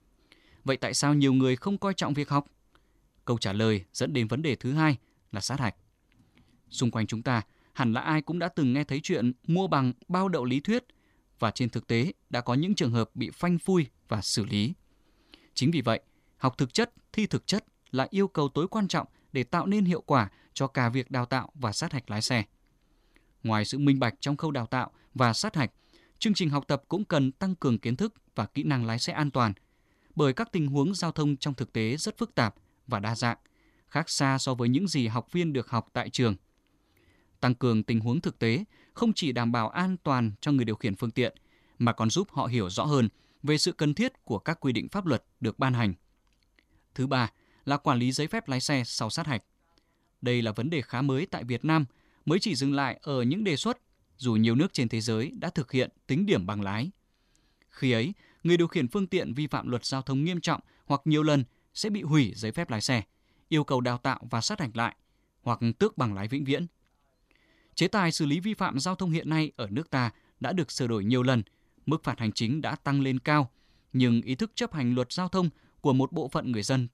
Vậy tại sao nhiều người không coi trọng việc học? Câu trả lời dẫn đến vấn đề thứ hai là sát hạch. Xung quanh chúng ta, hẳn là ai cũng đã từng nghe thấy chuyện mua bằng bao đậu lý thuyết và trên thực tế đã có những trường hợp bị phanh phui và xử lý. Chính vì vậy, học thực chất, thi thực chất là yêu cầu tối quan trọng để tạo nên hiệu quả cho cả việc đào tạo và sát hạch lái xe. Ngoài sự minh bạch trong khâu đào tạo và sát hạch Chương trình học tập cũng cần tăng cường kiến thức và kỹ năng lái xe an toàn, bởi các tình huống giao thông trong thực tế rất phức tạp và đa dạng, khác xa so với những gì học viên được học tại trường. Tăng cường tình huống thực tế không chỉ đảm bảo an toàn cho người điều khiển phương tiện mà còn giúp họ hiểu rõ hơn về sự cần thiết của các quy định pháp luật được ban hành. Thứ ba là quản lý giấy phép lái xe sau sát hạch. Đây là vấn đề khá mới tại Việt Nam, mới chỉ dừng lại ở những đề xuất dù nhiều nước trên thế giới đã thực hiện tính điểm bằng lái. Khi ấy, người điều khiển phương tiện vi phạm luật giao thông nghiêm trọng hoặc nhiều lần sẽ bị hủy giấy phép lái xe, yêu cầu đào tạo và sát hành lại, hoặc tước bằng lái vĩnh viễn. Chế tài xử lý vi phạm giao thông hiện nay ở nước ta đã được sửa đổi nhiều lần, mức phạt hành chính đã tăng lên cao, nhưng ý thức chấp hành luật giao thông của một bộ phận người dân